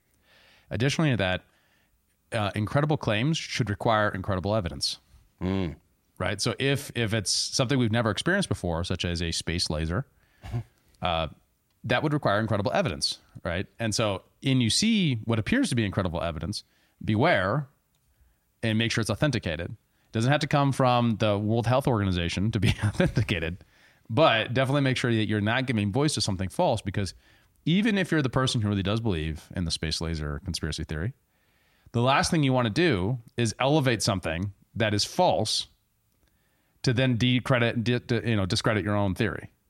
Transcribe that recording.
additionally that uh, incredible claims should require incredible evidence mm. right so if if it's something we've never experienced before such as a space laser uh, that would require incredible evidence right and so in you see what appears to be incredible evidence beware and make sure it's authenticated it doesn't have to come from the world health organization to be authenticated but definitely make sure that you're not giving voice to something false because even if you're the person who really does believe in the space laser conspiracy theory the last thing you want to do is elevate something that is false to then discredit de- you know discredit your own theory